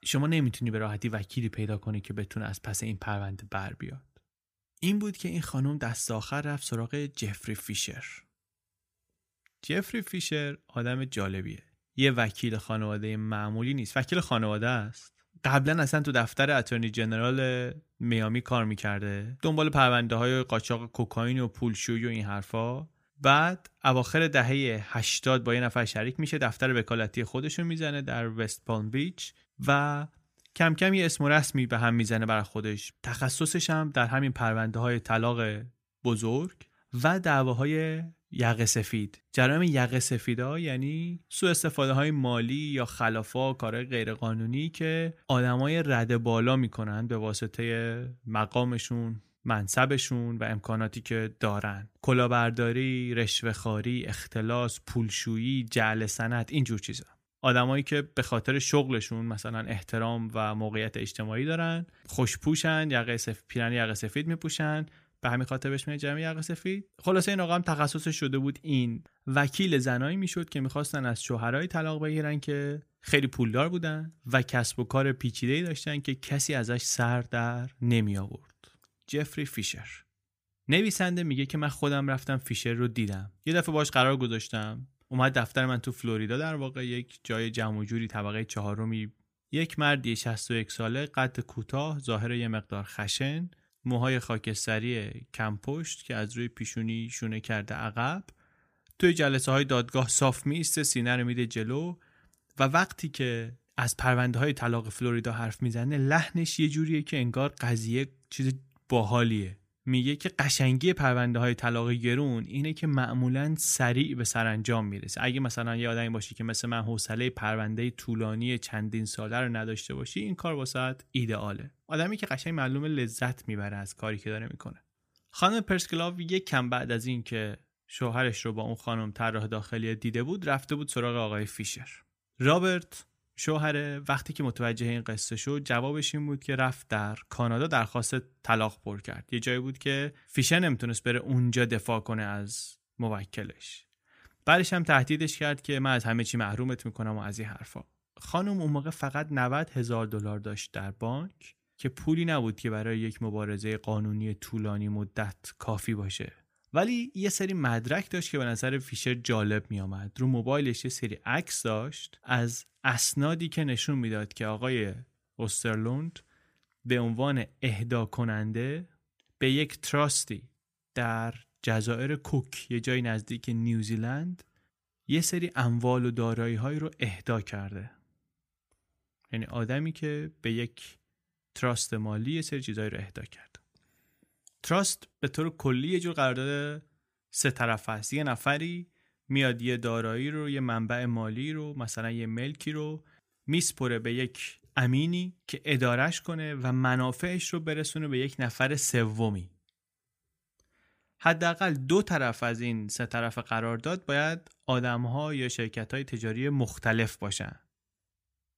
شما نمیتونی به راحتی وکیلی پیدا کنی که بتون از پس این پرونده بر بیاد. این بود که این خانم دست آخر رفت سراغ جفری فیشر. جفری فیشر آدم جالبیه. یه وکیل خانواده یه معمولی نیست. وکیل خانواده است. قبلا اصلا تو دفتر اتورنی جنرال میامی کار میکرده. دنبال پرونده های قاچاق کوکائین و پولشویی و این حرفا بعد اواخر دهه 80 با یه نفر شریک میشه دفتر وکالتی خودش رو میزنه در وست پالم بیچ و کم کم یه اسم و رسمی به هم میزنه بر خودش تخصصش هم در همین پرونده های طلاق بزرگ و دعوه های یقه سفید جرائم یقه سفید ها یعنی سو های مالی یا خلافا کارهای غیرقانونی که آدمای های رد بالا میکنن به واسطه مقامشون منصبشون و امکاناتی که دارن کلاهبرداری، رشوهخواری، اختلاس، پولشویی، جعل سند اینجور چیزها. آدمایی که به خاطر شغلشون مثلا احترام و موقعیت اجتماعی دارن خوش پوشن یا پیرنی سفید میپوشن به همین خاطر بهش میگن جمعی یا سفید خلاصه این آقا هم تخصص شده بود این وکیل زنایی میشد که میخواستن از شوهرای طلاق بگیرن که خیلی پولدار بودن و کسب و کار پیچیده‌ای داشتن که کسی ازش سر در نمی آورد جفری فیشر نویسنده میگه که من خودم رفتم فیشر رو دیدم یه دفعه باش قرار گذاشتم اومد دفتر من تو فلوریدا در واقع یک جای جمع جوری طبقه چهارمی یک مردی 61 ساله قد کوتاه ظاهر یه مقدار خشن موهای خاکستری کم پشت که از روی پیشونی شونه کرده عقب توی جلسه های دادگاه صاف میسته سینه رو میده جلو و وقتی که از پرونده های طلاق فلوریدا حرف میزنه لحنش یه جوریه که انگار قضیه چیز باحالیه میگه که قشنگی پرونده های طلاق گرون اینه که معمولا سریع به سرانجام میرسه اگه مثلا یه آدمی باشی که مثل من حوصله پرونده طولانی چندین ساله رو نداشته باشی این کار با ساعت ایداله آدمی که قشنگ معلوم لذت میبره از کاری که داره میکنه خانم پرسکلاو یک کم بعد از اینکه شوهرش رو با اون خانم طراح داخلی دیده بود رفته بود سراغ آقای فیشر رابرت شوهره وقتی که متوجه این قصه شد جوابش این بود که رفت در کانادا درخواست طلاق پر کرد یه جایی بود که فیشه نمیتونست بره اونجا دفاع کنه از موکلش بعدش هم تهدیدش کرد که من از همه چی محرومت میکنم و از این حرفا خانم اون موقع فقط 90 هزار دلار داشت در بانک که پولی نبود که برای یک مبارزه قانونی طولانی مدت کافی باشه ولی یه سری مدرک داشت که به نظر فیشر جالب میآمد رو موبایلش یه سری عکس داشت از اسنادی که نشون میداد که آقای اوسترلوند به عنوان اهدا کننده به یک تراستی در جزایر کوک یه جای نزدیک نیوزیلند یه سری اموال و دارایی های رو اهدا کرده یعنی آدمی که به یک تراست مالی یه سری چیزایی رو اهدا کرده. تراست به طور کلی یه جور قرارداد سه طرفه هست یه نفری میاد یه دارایی رو یه منبع مالی رو مثلا یه ملکی رو میسپره به یک امینی که ادارش کنه و منافعش رو برسونه به یک نفر سومی حداقل دو طرف از این سه طرف قرارداد باید آدم یا شرکت های تجاری مختلف باشن